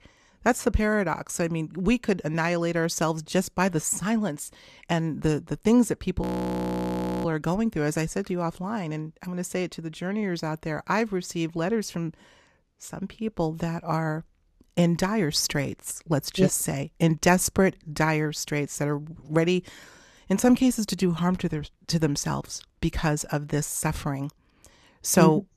That's the paradox. I mean, we could annihilate ourselves just by the silence and the, the things that people are going through. As I said to you offline, and I'm gonna say it to the journeyers out there, I've received letters from some people that are in dire straits, let's just yeah. say, in desperate, dire straits that are ready in some cases to do harm to their to themselves because of this suffering. So